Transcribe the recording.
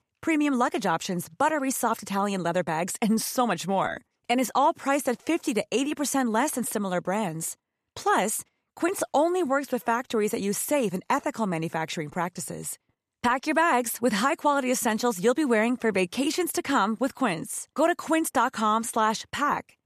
premium luggage options, buttery soft Italian leather bags, and so much more. And is all priced at fifty to eighty percent less than similar brands. Plus, Quince only works with factories that use safe and ethical manufacturing practices. Pack your bags with high-quality essentials you'll be wearing for vacations to come with Quince. Go to quince.com/pack.